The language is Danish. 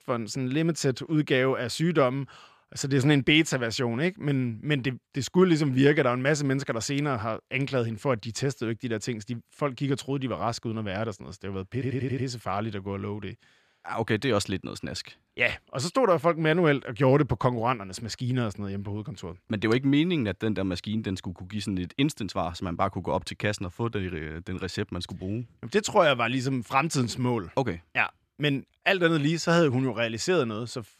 for en sådan limited udgave af sygdommen. Altså, det er sådan en beta-version, ikke? Men, men det, det, skulle ligesom virke, at der er en masse mennesker, der senere har anklaget hende for, at de testede jo ikke de der ting. Så de, folk gik og troede, de var raske uden at være der. Sådan noget. Så det har været pissefarligt farligt at gå og love det okay, det er også lidt noget snask. Ja, og så stod der folk manuelt og gjorde det på konkurrenternes maskiner og sådan noget hjemme på hovedkontoret. Men det var ikke meningen, at den der maskine, den skulle kunne give sådan et instant så man bare kunne gå op til kassen og få den, den recept, man skulle bruge? Jamen, det tror jeg var ligesom fremtidens mål. Okay. Ja, men alt andet lige, så havde hun jo realiseret noget, så,